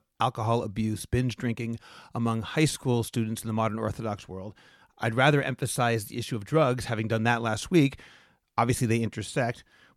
alcohol abuse, binge drinking among high school students in the modern orthodox world. I'd rather emphasize the issue of drugs having done that last week. Obviously they intersect.